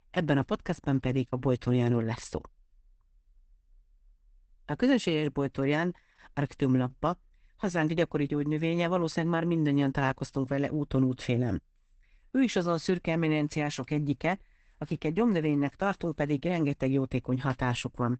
ebben a podcastban pedig a bojtorjánról lesz szó. A közönséges bojtorján, Arctium lappa, hazánk gyakori gyógynövénye, valószínűleg már mindannyian találkoztunk vele úton útfélem. Ő is azon szürke eminenciások egyike, akik egy gyomnövénynek tartó, pedig rengeteg jótékony hatásuk van.